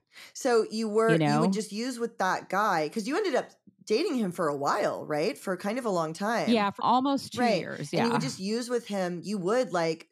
so you were you, know? you would just use with that guy cuz you ended up Dating him for a while, right, for kind of a long time. Yeah, for almost two right. years. Yeah, you would just use with him. You would like